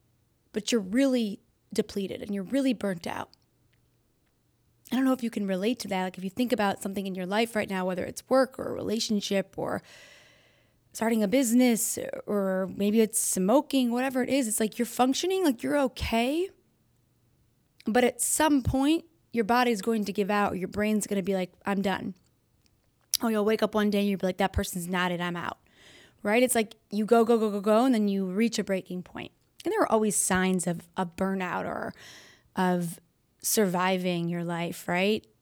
but you're really depleted and you're really burnt out. I don't know if you can relate to that like if you think about something in your life right now whether it's work or a relationship or starting a business or maybe it's smoking whatever it is it's like you're functioning like you're okay but at some point your body is going to give out or your brain's going to be like I'm done. Oh you'll wake up one day and you'll be like that person's not it I'm out. Right? It's like you go go go go go and then you reach a breaking point. And there are always signs of a burnout or of Surviving your life, right?